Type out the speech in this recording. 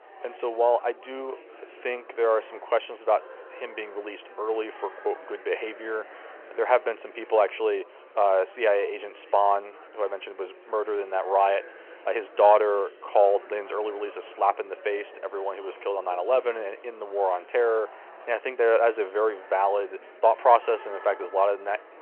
And so while I do think there are some questions about. Him being released early for quote good behavior, there have been some people actually, uh, CIA agent Spawn, who I mentioned was murdered in that riot. Uh, his daughter called Lynn's early release a slap in the face to everyone who was killed on 9/11 and in the war on terror. And I think that as a very valid thought process. And in fact, there's a lot of that